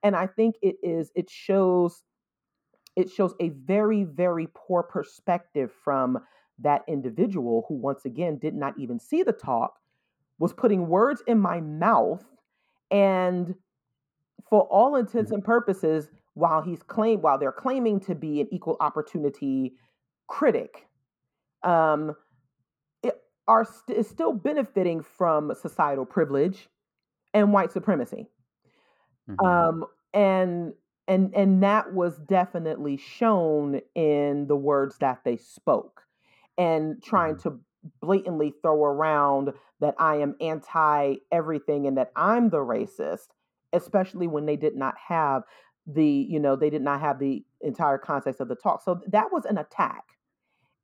And I think it is it shows it shows a very, very poor perspective from that individual who once again did not even see the talk, was putting words in my mouth and for all intents and purposes while he's claimed while they're claiming to be an equal opportunity critic um it are st- is still benefiting from societal privilege and white supremacy mm-hmm. um and and and that was definitely shown in the words that they spoke and trying to blatantly throw around that I am anti everything and that I'm the racist especially when they did not have the you know they did not have the entire context of the talk. So that was an attack.